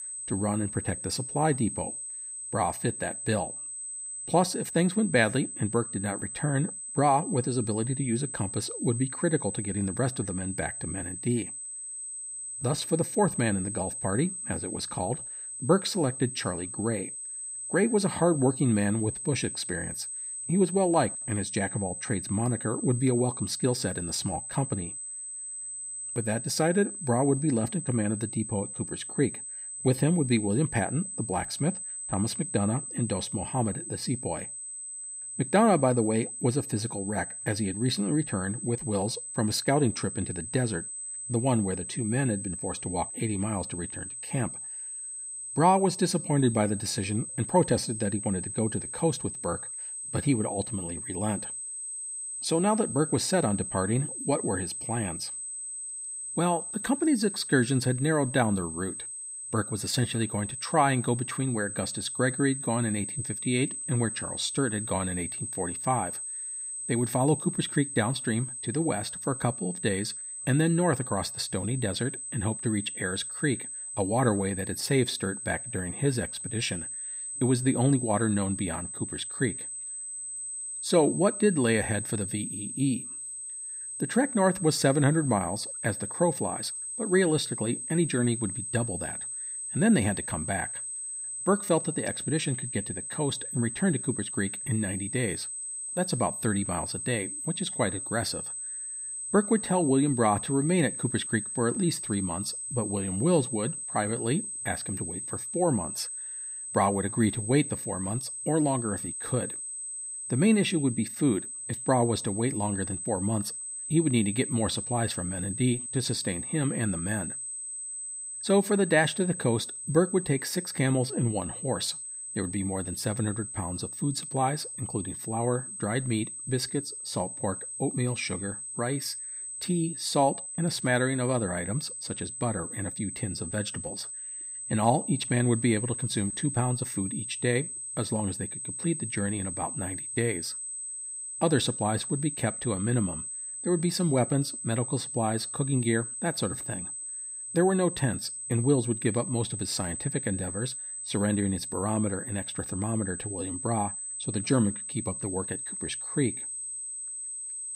to run and protect the supply depot. Brahe fit that bill. Plus, if things went badly and Burke did not return, Bra, with his ability to use a compass, would be critical to getting the rest of the men back to Men and D. Thus, for the fourth man in the golf party, as it was called, Burke selected Charlie Gray. Gray was a hard working man with bush experience. He was well liked, and his Jack of All Trades moniker would be a welcome skill set in the small company. With that decided, Bra would be left in command of the depot at Cooper's Creek. With him would be William Patton, the blacksmith, Thomas McDonough, and Dost Mohammed, the sepoy. McDonough, by the way, was a physical wreck, as he had recently returned with Wills from a scouting trip into the desert, the one where the two men had been forced to walk 80 miles to return to camp. Bra was disappointed by the decision and protested that he wanted to go to the coast with Burke, but he would ultimately relent. So now that Burke was set on departing, what were his plans? Well, the company's excursions had narrowed down their route. Burke was essentially going to try and go between where Augustus Gregory had gone in 1858 and where Charles Sturt had gone in 1845. They would follow Cooper's Creek downstream to the west for a couple of days and then north across the stony desert and hope to reach Ayers Creek, a waterway that had saved Sturt back during his expedition. It was the only water known beyond Cooper's Creek. So, what did lay ahead for the VEE? The trek north was 700 miles, as the crow flies, but realistically, any journey would be double that and then they had to come back. Burke felt that the expedition could get to the coast and return to Cooper's Creek in 90 days. That's about 30 miles a day, which is quite aggressive. Burke would tell William Braugh to remain at Cooper's Creek for at least three months, but William Wills would, privately, ask him to wait for four months. Braugh would agree to wait the four months, or longer if he could. The main issue would be food. If Braugh was to wait longer than four months, he would need to get more supplies from Menendee to sustain him and the men. So, for the dash to the coast, Burke would take six camels and one horse. There would be more than 700 pounds of food supplies, including flour, dried meat, biscuits, salt pork, oatmeal, sugar, rice, tea, salt, and a smattering of other items, such as butter and a few tins of vegetables. In all, each man would be able to consume two pounds of food each day, as long as they could complete the journey in about 90 days. Other supplies would be kept to a minimum there would be some weapons, medical supplies, cooking gear, that sort of thing. There were no tents, and Wills would give up most of his scientific endeavors, surrendering his barometer and extra thermometer to William Brahe, so the German could keep up the work at Cooper's Creek.